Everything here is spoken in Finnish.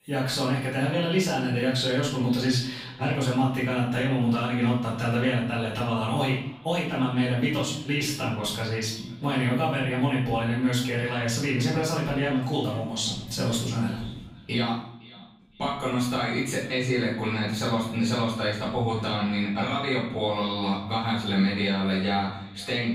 jaksoon. Ehkä tehdään vielä lisää näitä jaksoja joskus, mutta siis Härkösen Matti kannattaa ilman muuta ainakin ottaa täältä vielä tällä tavallaan ohi, ohi, tämän meidän vitoslistan, koska siis mainio kaveri ja monipuolinen myöskin eri lajeissa. Viimeisen perässä Salibändi Kulta muun muassa selostus hänellä. Ja Pakko nostaa itse esille, kun näitä selostajista puhutaan, niin radiopuolella vähäiselle medialle jää